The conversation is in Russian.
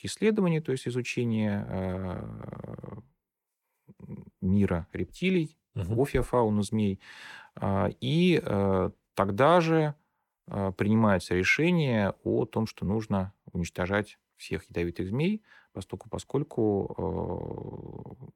исследования, то есть изучение мира рептилий кофе, угу. фауну, змей. И тогда же принимается решение о том, что нужно уничтожать всех ядовитых змей, поскольку